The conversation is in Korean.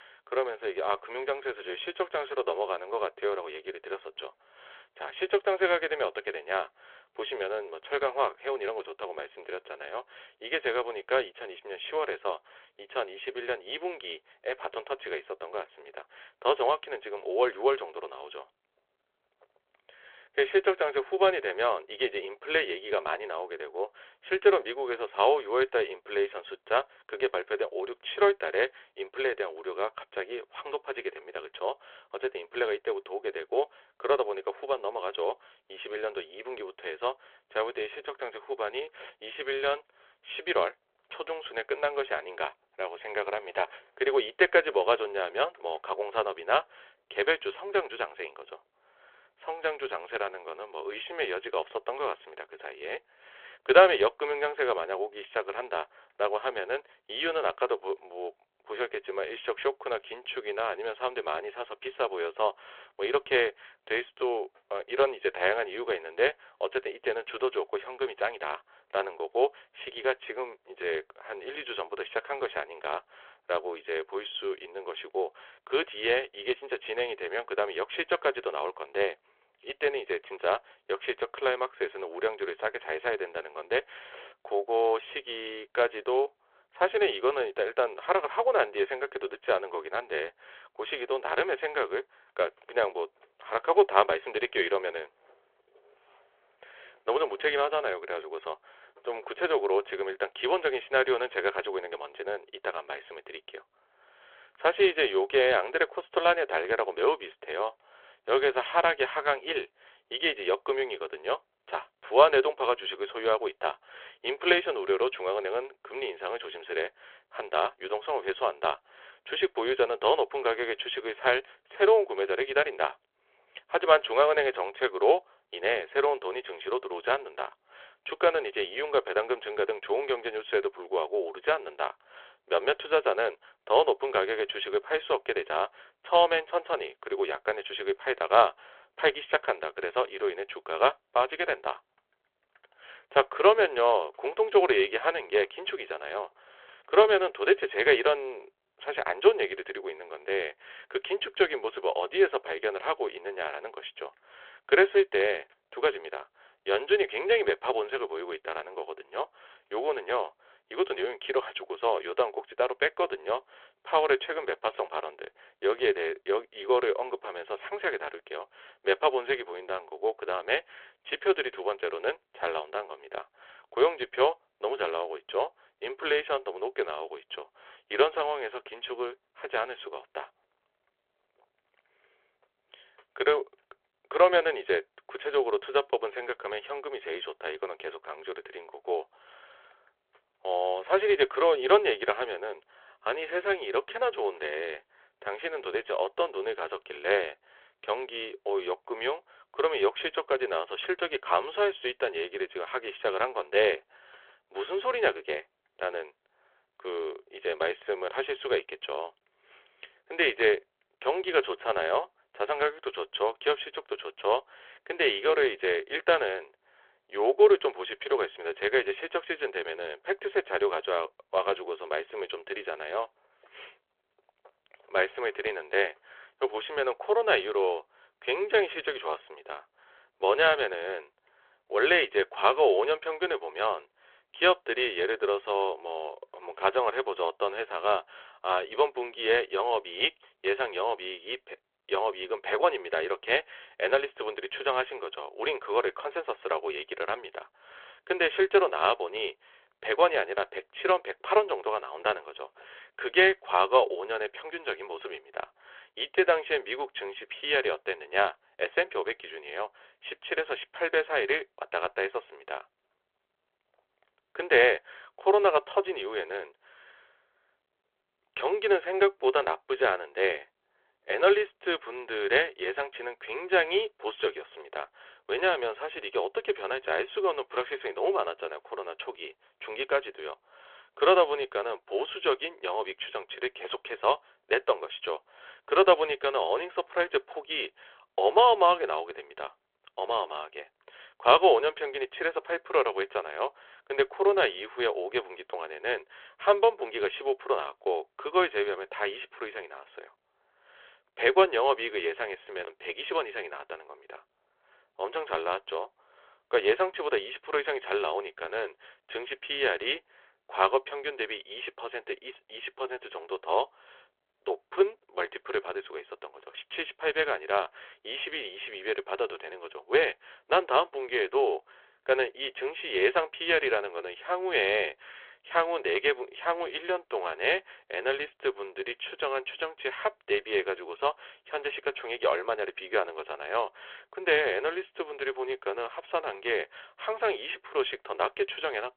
그러면서 이게 아 금융장세에서 저희 실적장세로 넘어가는 것 같아요라고 얘기를 드렸었죠. 자, 실적 장세 가게 되면 어떻게 되냐. 보시면은, 뭐, 철강화학, 해운 이런 거 좋다고 말씀드렸잖아요. 이게 제가 보니까 2020년 10월에서 2021년 2분기에 바톤 터치가 있었던 것 같습니다. 더 정확히는 지금 5월, 6월 정도로 나오죠. 실적 장세 후반이 되면 이게 이제 인플레이 얘기가 많이 나오게 되고 실제로 미국에서 4, 5, 6월 달 인플레이션 숫자 그게 발표된 5, 6, 7월 달에 인플레이에 대한 우려가 갑자기 확 높아지게 됩니다. 그렇 어쨌든 인플레가 이때부터 오게 되고 그러다 보니까 후반 넘어가죠. 21년도 2분기부터 해서 자부대의 실적 장세 후반이 21년 11월 초중순에 끝난 것이 아닌가라고 생각을 합니다. 그리고 이때까지 뭐가 좋냐면 뭐 가공 산업이나 개별주 성장주 장세인 거죠. 성장주 장세라는 거는 뭐 의심의 여지가 없었던 것 같습니다. 그 사이에. 그 다음에 역금융 장세가 만약 오기 시작을 한다라고 하면은 이유는 아까도 뭐 보셨겠지만 일시적 쇼크나 긴축이나 아니면 사람들이 많이 사서 비싸 보여서 뭐 이렇게 데이스 수도 이런 이제 다양한 이유가 있는데 어쨌든 이때는 주도주었고 현금이 짱이다라는 거고 시기가 지금 이제 한 1, 2주 전부터 시작한 것이 아닌가 라고 이제 보수 있는 것이고 그 뒤에 이게 진짜 진행이 되면 그 다음에 역 실적까지도 나올 건데 이때는 이제 진짜 역시적 클라이막스에서는 우량주를 싸게 잘 사야 된다는 건데 고거 시기까지도 사실은 이거는 일단, 일단 하락을 하고 난 뒤에 생각해도 늦지 않은 거긴 한데 고그 시기도 나름의 생각을 그러니까 그냥 뭐 하락하고 다 말씀드릴게요 이러면은 너무좀 무책임하잖아요 그래가지고서 좀 구체적으로 지금 일단 기본적인 시나리오는 제가 가지고 있는 게 뭔지는 이따가 말씀을 드릴게요 사실 이제 요게 앙드레 코스톨라니의 달걀하고 매우 비슷해요. 여기에서 하락의 하강 1. 이게 이제 역금융이거든요. 자, 부하 내동파가 주식을 소유하고 있다. 인플레이션 우려로 중앙은행은 금리 인상을 조심스레 한다. 유동성을 회수한다. 주식 보유자는 더 높은 가격에 주식을 살 새로운 구매자를 기다린다. 하지만 중앙은행의 정책으로 인해 새로운 돈이 증시로 들어오지 않는다. 주가는 이제 이윤과 배당금 증가 등 좋은 경제 뉴스에도 불구하고 오르지 않는다. 몇몇 투자자는 더 높은 가격의 주식을 팔수 없게 되자 처음엔 천천히 그리고 약간의 주식을 팔다가 팔기 시작한다 그래서 이로 인해 주가가 빠지게 된다 자 그러면요 공통적으로 얘기하는 게 긴축이잖아요 그러면은 도대체 제가 이런 사실 안 좋은 얘기를 드리고 있는 건데 그 긴축적인 모습을 어디에서 발견을 하고 있느냐라는 것이죠 그랬을 때두 가지입니다 연준이 굉장히 매파본색을 보이고 있다라는 거거든요 요거는요 이것도 내용이 길어가지고서 요단 꼭지 따로 뺐거든요. 파월의 최근 매파성 발언들. 여기에 대해 여, 이거를 언급하면서 상세하게 다룰게요. 매파 본색이 보인다는 거고, 그 다음에 지표들이 두 번째로는 잘 나온다는 겁니다. 고용지표 너무 잘 나오고 있죠. 인플레이션 너무 높게 나오고 있죠. 이런 상황에서 긴축을 하지 않을 수가 없다. 그러면 은 이제 구체적으로 투자법은 생각하면 현금이 제일 좋다. 이거는 계속 강조를 드린 거고, 어, 사실 이제 그런, 이런 얘기를 하면은, 아니 세상이 이렇게나 좋은데, 당신은 도대체 어떤 눈을 가졌길래, 경기, 어, 역금융? 그러면 역실적까지 나와서 실적이 감소할 수 있다는 얘기를 지금 하기 시작을 한 건데, 무슨 소리냐, 그게? 라는, 그, 이제 말씀을 하실 수가 있겠죠. 근데 이제, 경기가 좋잖아요? 자산 가격도 좋죠? 기업 실적도 좋죠? 근데 이거를 이제, 일단은, 요거를 좀 보실 필요가 있습니다. 제가 이제 실적 시즌 되면은 팩트셋 자료 가져와가지고서 말씀을 좀 드리잖아요. 말씀을 드리는데, 요 보시면은 코로나 이후로 굉장히 실적이 좋았습니다. 뭐냐 하면은 원래 이제 과거 5년 평균을 보면 기업들이 예를 들어서 뭐, 한번 가정을 해보죠. 어떤 회사가 아 이번 분기에 영업이익, 예상 영업이익이 영업 이익은 100원입니다. 이렇게 애널리스트 분들이 추정하신 거죠. 우린 그거를 컨센서스라고 얘기를 합니다. 근데 실제로 나와보니 100원이 아니라 107원, 108원 정도가 나온다는 거죠. 그게 과거 5년의 평균적인 모습입니다. 이때 당시에 미국 증시 PER이 어땠느냐? S&P 500 기준이에요. 17에서 18배 사이를 왔다갔다 했었습니다. 근데 코로나가 터진 이후에는 경기는 생각보다 나쁘지 않은데, 애널리스트 분들의 예상치는 굉장히 보수적이었습니다. 왜냐하면 사실 이게 어떻게 변할지 알 수가 없는 불확실성이 너무 많았잖아요. 코로나 초기, 중기까지도요. 그러다 보니까는 보수적인 영업익추정치를 계속해서 냈던 것이죠. 그러다 보니까는 어닝서프라이즈 폭이 어마어마하게 나오게 됩니다. 어마어마하게. 과거 5년 평균이 7에서 8%라고 했잖아요. 근데 코로나 이후에 5개 분기 동안에는 한번 분기가 15% 나왔고, 그거에 제외하면 다20% 이상이 나왔어요. 100원 영업 이익을 예상했으면백 120원 이상이 나왔다는 겁니다. 엄청 잘 나왔죠. 그러니까 예상치보다 20% 이상이 잘 나오니까는 증시 PER이 과거 평균 대비 20%센트 20% 정도 더 높은 멀티플을 받을 수가 있었던 거죠. 1칠십8배가 아니라 20일 22배를 받아도 되는 거죠. 왜? 난 다음 분기에도 그러니까는 이 증시 예상 PER이라는 거는 향후에 향후 4개 분, 향후 1년 동안에 애널리스트 분들이 추정한 추정치 합 대비해가지고서 현재 시가 총액이 얼마냐를 비교하는 거잖아요. 근데 애널리스트 분들이 보니까는 합산한 게 항상 20%씩 더 낮게 추정해